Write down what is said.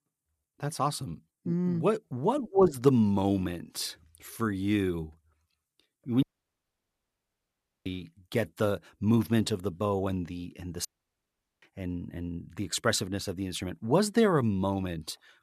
That's awesome. Mm. What what was the moment for you when really get the movement of the bow and the and the and, and the expressiveness of the instrument? Was there a moment